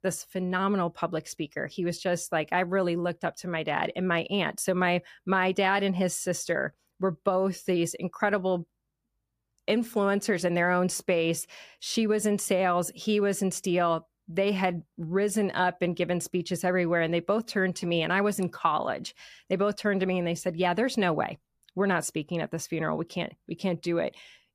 this phenomenal public speaker, he was just like I really looked up to my dad and my aunt. So my, my dad and his sister were both these incredible influencers in their own space. She was in sales, he was in steel. They had risen up and given speeches everywhere, and they both turned to me. And I was in college. They both turned to me and they said, Yeah, there's no way. We're not speaking at this funeral. We can't we can't do it